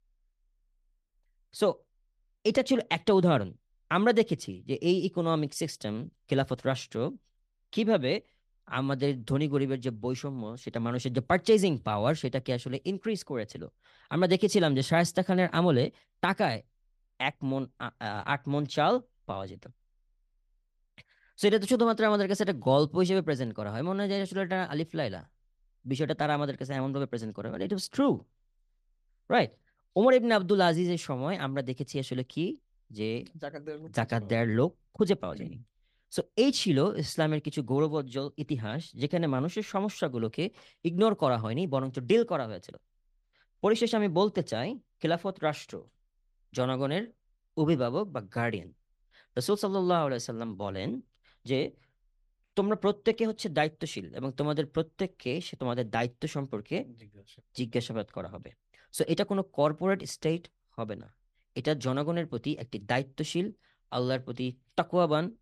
এটা ছিল একটা উদাহরণ আমরা দেখেছি যে এই ইকোনমিক সিস্টেম খিলাফত রাষ্ট্র কিভাবে আমাদের ধনী গরিবের যে বৈষম্য সেটা মানুষের যে পার্চেজিং পাওয়ার করেছিল আমরা দেখেছিলাম যে শাইস্তা খানের আমলে টাকায় এক চাল পাওয়া যেত এটা তো শুধুমাত্র আমাদের কাছে একটা গল্প হিসেবে প্রেজেন্ট করা হয় মনে হয় আসলে লাইলা বিষয়টা তারা আমাদের কাছে এমনভাবে প্রেজেন্ট করা হয় ইবনে আব্দুল আজিজের সময় আমরা দেখেছি আসলে কি যে জাকাত দেওয়ার লোক খুঁজে পাওয়া যায়নি তো এই ছিল ইসলামের কিছু গৌরবজ্জ্বল ইতিহাস যেখানে মানুষের সমস্যাগুলোকে ইগনোর করা হয়নি বরং তো ডিল করা হয়েছিল পরিশেষে আমি বলতে চাই খেলাফত রাষ্ট্র জনগণের অভিভাবক বা গার্ডিয়ান রসুল সাল্লাম বলেন যে তোমরা প্রত্যেকে হচ্ছে দায়িত্বশীল এবং তোমাদের প্রত্যেককে সে তোমাদের দায়িত্ব সম্পর্কে জিজ্ঞাসাবাদ করা হবে তো এটা কোনো কর্পোরেট স্টেট হবে না এটা জনগণের প্রতি একটি দায়িত্বশীল আল্লাহর প্রতি তাকুয়াবান